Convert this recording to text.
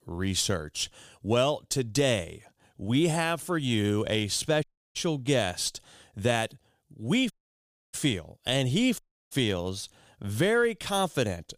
research. Well, today we have for you a special guest that we feel and he feels very confident